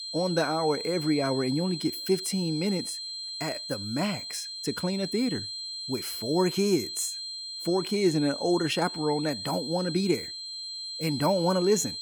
on the hour every hour and you only get 15 minutes at the max to clean a theater with four kids four kids and an older chaperone that don't want to be there and don't want to listen